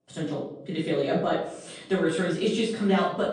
potential pedophilia but there were sort of issues come out but